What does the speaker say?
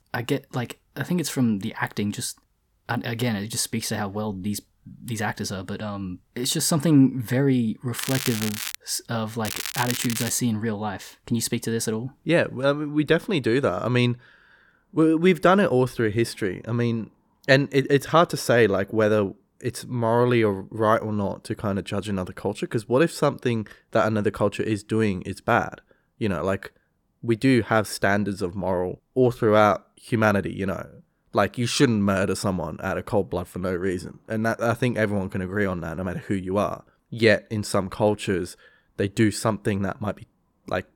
I get like, I think it's from the acting. Just and again, it just speaks to how well these these actors are but um it's just something very reflective of of like attitudes i see in real life can you speak to this at all yeah well we definitely do that i mean we've done it all through history i mean and it's hard to say like whether it's morally or right or not to kind of judge another culture because what if something that another culture is doing is bad you know like we do have standards of moral all throughout humanity you know like you shouldn't murder someone out of cold blood for no reason, and that, I think everyone can agree on that, no matter who you are. Yet in some cultures, they do something that might be like